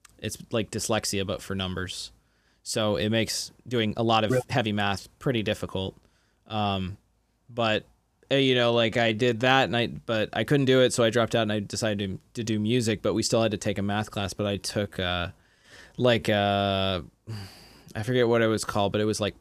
it's like dyslexia but for numbers so it makes doing a lot of really? heavy math pretty difficult um but you know like I did that and I, but I couldn't do it so I dropped out and I decided to, to do music but we still had to take a math class but I took a like a I forget what it was called but it was like